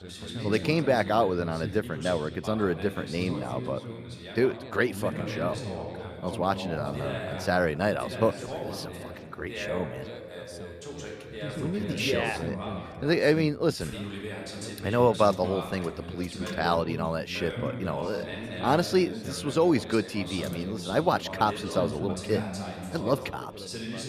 well they came back out with it on a different network it's under a different name now but Dude, it's a great fucking show. I was watching it on uh, on Saturday night. I was hooked. I'm like, this is a fucking great show, man. We need these yeah. shows. They, I mean, listen. I know about the whole thing with the police brutality and all that shit, but you know, honestly, this was always good TV. I mean, listen, I watched Cops since I was a little kid. I love Cops.